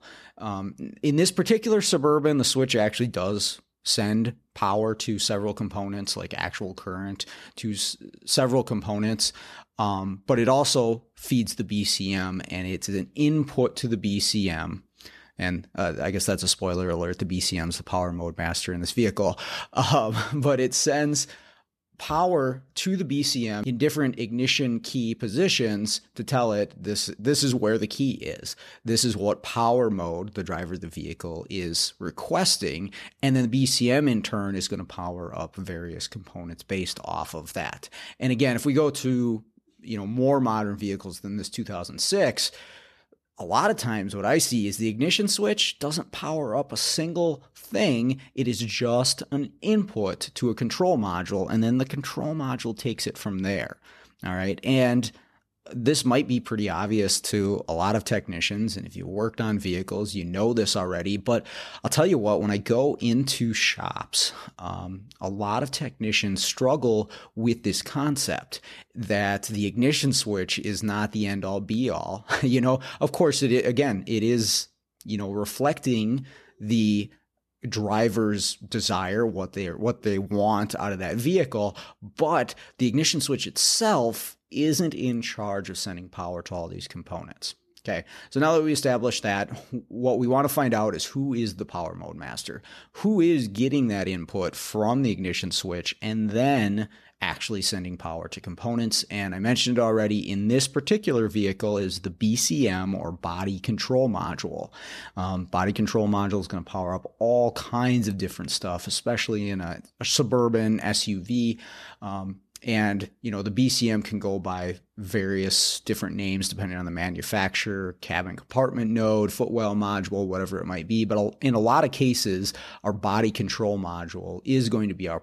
um, in this particular suburban the switch actually does Send power to several components, like actual current to s- several components, um, but it also feeds the BCM and it's an input to the BCM. And uh, I guess that's a spoiler alert. The BCM is the power mode master in this vehicle, um, but it sends power to the BCM in different ignition key positions to tell it this this is where the key is. This is what power mode the driver of the vehicle is requesting and then the BCM in turn is going to power up various components based off of that. And again, if we go to, you know, more modern vehicles than this 2006 a lot of times, what I see is the ignition switch doesn't power up a single thing. It is just an input to a control module, and then the control module takes it from there. All right. And this might be pretty obvious to a lot of technicians and if you have worked on vehicles, you know this already, but I'll tell you what when I go into shops, um, a lot of technicians struggle with this concept that the ignition switch is not the end-all be-all. you know of course it again, it is you know reflecting the driver's desire, what they are, what they want out of that vehicle but the ignition switch itself, isn't in charge of sending power to all these components okay so now that we established that what we want to find out is who is the power mode master who is getting that input from the ignition switch and then actually sending power to components and i mentioned it already in this particular vehicle is the bcm or body control module um, body control module is going to power up all kinds of different stuff especially in a, a suburban suv um, and, you know, the BCM can go by various different names depending on the manufacturer, cabin compartment node, footwell module, whatever it might be. But in a lot of cases, our body control module is going to be our